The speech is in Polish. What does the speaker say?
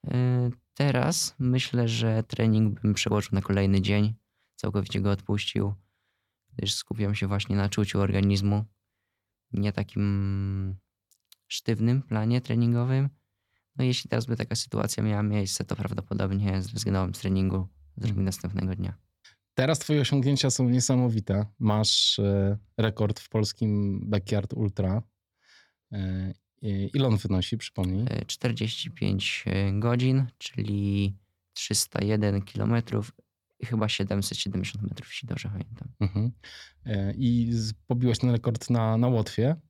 Teraz myślę, że trening bym przełożył na kolejny dzień, całkowicie go odpuścił, gdyż skupiam się właśnie na czuciu organizmu nie takim sztywnym planie treningowym. No jeśli teraz by taka sytuacja miała miejsce, to prawdopodobnie zginąłem z treningu, zróbmy następnego dnia. Teraz twoje osiągnięcia są niesamowite. Masz rekord w polskim backyard ultra. Ile on wynosi, przypomnij? 45 godzin, czyli 301 kilometrów i chyba 770 metrów, się dobrze pamiętam. Mhm. I pobiłeś ten rekord na, na Łotwie,